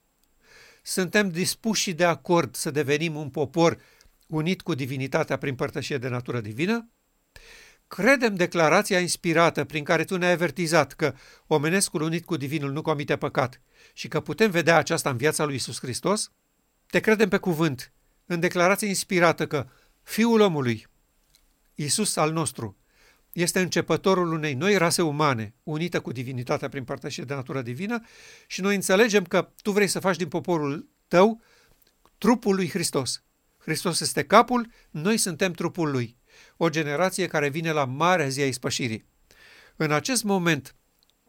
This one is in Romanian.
Suntem dispuși și de acord să devenim un popor Unit cu Divinitatea prin părtășie de natură divină? Credem declarația inspirată prin care tu ne-ai avertizat că omenescul unit cu Divinul nu comite păcat și că putem vedea aceasta în viața lui Isus Hristos? Te credem pe cuvânt, în declarația inspirată că Fiul Omului, Isus al nostru, este începătorul unei noi rase umane, unită cu Divinitatea prin părtășie de natură divină, și noi înțelegem că tu vrei să faci din poporul tău trupul lui Hristos. Hristos este capul, noi suntem trupul Lui. O generație care vine la Marea Zia Ispășirii. În acest moment,